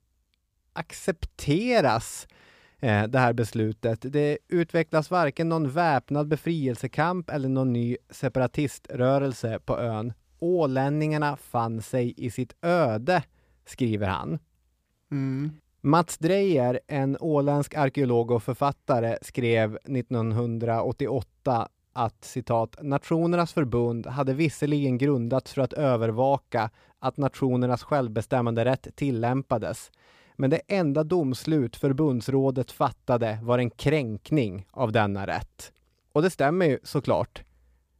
accepteras det här beslutet. Det utvecklas varken någon väpnad befrielsekamp eller någon ny separatiströrelse på ön. Ålänningarna fann sig i sitt öde, skriver han. Mm. Mats Drejer, en åländsk arkeolog och författare, skrev 1988 att citat, Nationernas förbund hade visserligen grundats för att övervaka att nationernas självbestämmande rätt tillämpades. Men det enda domslut förbundsrådet fattade var en kränkning av denna rätt. Och det stämmer ju såklart.